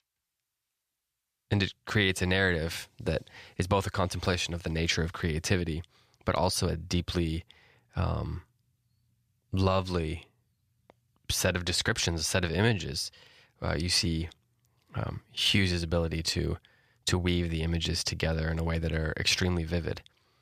and it creates a narrative that is both a contemplation of the nature of creativity but also a deeply um, lovely set of descriptions, a set of images. Uh, you see um, Hughes's ability to to weave the images together in a way that are extremely vivid.